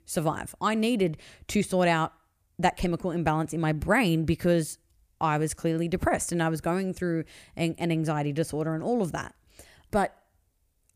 survive. I needed to sort out that chemical imbalance in my brain because I was clearly depressed and I was going through an anxiety disorder and all of that. But